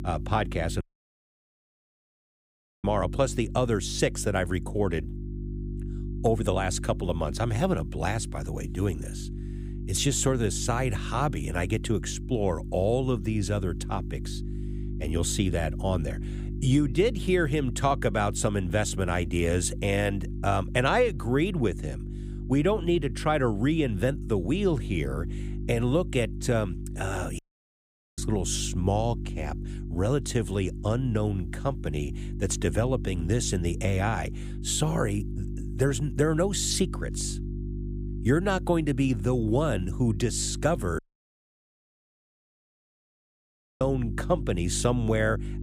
uh, podcast. And tomorrow. Plus, the other six that I've recorded. Over the last couple of months, I'm having a blast. By the way, doing this, it's just sort of a side hobby, and I get to explore all of these other topics, and you'll see that on there. You did hear him talk about some investment ideas, and um, and I agreed with him. We don't need to try to reinvent the wheel here, and look at. Um, uh, yeah, this little small cap, relatively unknown company that's developing this in the AI. Sorry, there's there are no secrets. You're not going to be the one who discovered unknown company somewhere